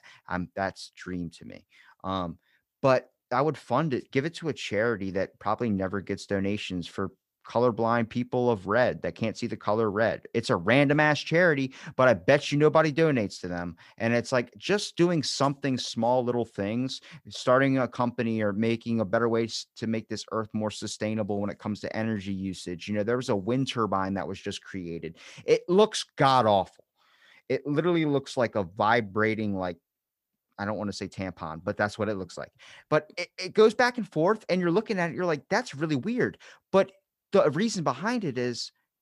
I'm that's a dream to me. Um, but I would fund it, give it to a charity that probably never gets donations for. Colorblind people of red that can't see the color red. It's a random ass charity, but I bet you nobody donates to them. And it's like just doing something small, little things, starting a company or making a better way to make this earth more sustainable when it comes to energy usage. You know, there was a wind turbine that was just created. It looks god awful. It literally looks like a vibrating, like, I don't want to say tampon, but that's what it looks like. But it it goes back and forth, and you're looking at it, you're like, that's really weird. But the reason behind it is